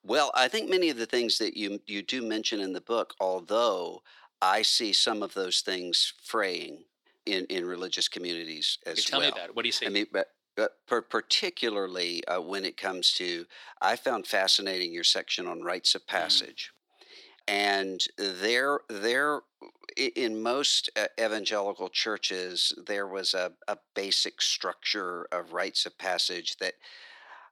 Well, I think many of the things that you you do mention in the book, although I see some of those things fraying in, in religious communities as okay, tell well. Tell me that. What do you see? but particularly uh, when it comes to i found fascinating your section on rites of passage mm. and there there in most uh, evangelical churches there was a a basic structure of rites of passage that